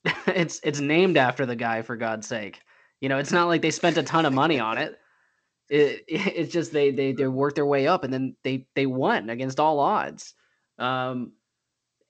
it's it's named after the guy for God's sake. You know, it's not like they spent a ton of money on it. It, it. it's just they they they worked their way up and then they they won against all odds. Um